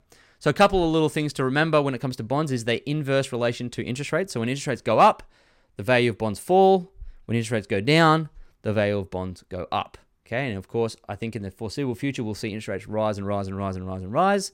So a couple of little things to remember when it comes to bonds is they inverse relation to interest rates. So when interest rates go up, the value of bonds fall. When interest rates go down, the value of bonds go up. Okay. And of course, I think in the foreseeable future we'll see interest rates rise and rise and rise and rise and rise. And